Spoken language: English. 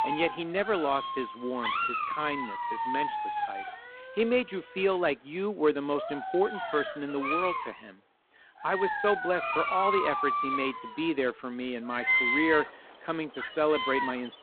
And yet he never lost his warmth, his kindness, his menschlichkeit. He made you feel like you were the most important person in the world to him. I was so blessed for all the efforts he made to be there for me in my career, coming to celebrate my